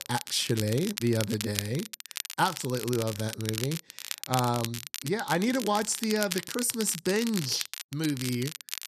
Actually the other day. Absolutely love that movie. Um, yeah, I need to watch the uh, the Christmas Binge movie